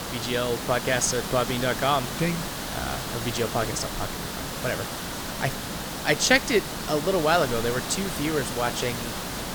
vgl podcast at podbean.com ding uh, or vgl podcast at podbean.com whatever I, I checked it a little while ago there were two viewers watching